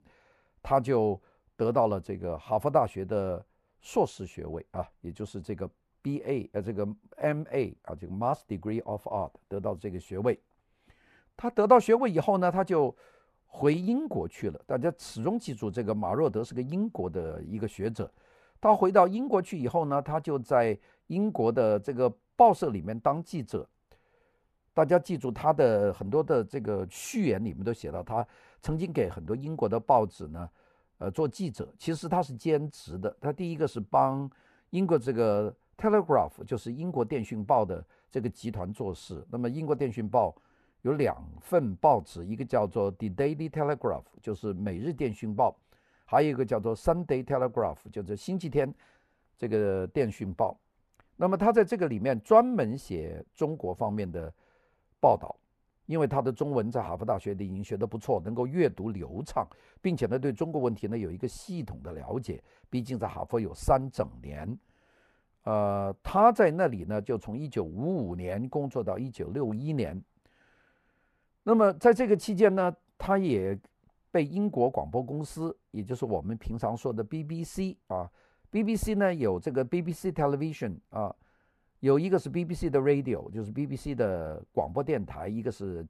他就得到了这个哈佛大学的硕士学位啊，也就是这个 B.A. 呃，这个 M.A. 啊，这个 Master Degree of Art 得到这个学位。他得到学位以后呢，他就回英国去了。大家始终记住，这个马若德是个英国的一个学者。他回到英国去以后呢，他就在英国的这个报社里面当记者。大家记住，他的很多的这个序言里面都写到，他曾经给很多英国的报纸呢，呃，做记者。其实他是兼职的。他第一个是帮英国这个《Telegraph》，就是英国电讯报的这个集团做事。那么英国电讯报有两份报纸，一个叫做《The Daily Telegraph》，就是《每日电讯报》，还有一个叫做《Sunday Telegraph》，就是星期天这个电讯报。那么他在这个里面专门写中国方面的。报道，因为他的中文在哈佛大学里已经学的不错，能够阅读流畅，并且呢，对中国问题呢有一个系统的了解。毕竟在哈佛有三整年，呃，他在那里呢，就从一九五五年工作到一九六一年。那么在这个期间呢，他也被英国广播公司，也就是我们平常说的 BBC 啊，BBC 呢有这个 BBC Television 啊。有一个是 BBC 的 radio，就是 BBC 的广播电台；一个是